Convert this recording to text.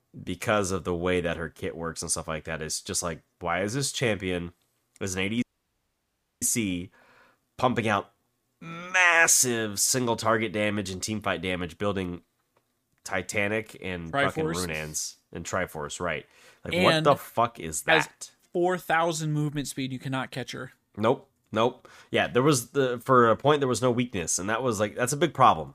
because of the way that her kit works and stuff like that. It's just like, why is this champion as an ADC pumping out massive single target damage and team fight damage, building titanic and triforce. fucking runans and triforce right like and what the fuck is that 4000 movement speed you cannot catch her nope nope yeah there was the for a point there was no weakness and that was like that's a big problem